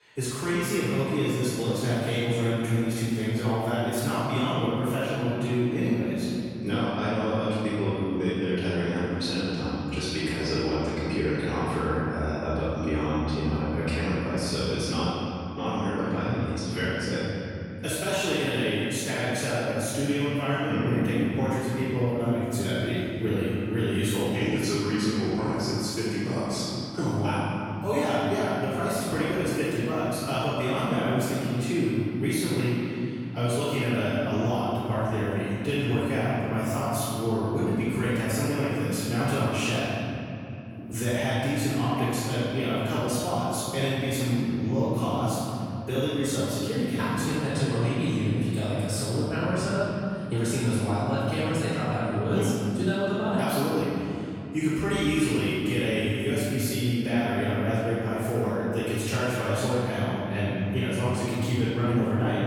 as crazy and hokey as this looks to have cables running between these two things and all of that, it's not beyond what a professional would do anyways. No, I know a bunch of people who they, they're tethering 100% of the time just because of what the computer can offer uh, above and beyond, you know, a, a camera device. So it's not, not unheard of by any means. It's very exciting. Especially in a static setup at a studio environment mm-hmm. where you're taking portraits of people and whatnot. I could see that'd be really, really useful. And it's a reasonable price. It's 50 bucks. Wow! Oh yeah, yeah. The price is pretty good. It's fifty bucks. Uh, but beyond that, I was thinking too. Recently, I was looking at a, a lot to park the RV. Didn't work out. But my thoughts were: Wouldn't it be great to have something like this mounted on the shed that had decent optics and you know a couple spots? And it'd be some low cost build-it-yourself security camera. I was thinking that too. Or maybe even if you got like a solar power setup. You ever seen those wildlife cameras? They drop out in the woods. Hmm? Do that with a pie. Absolutely. You could pretty easily get a USB-C battery on a Raspberry Pi four that gets charged by a solar panel, and you know, as long as it could keep it running overnight,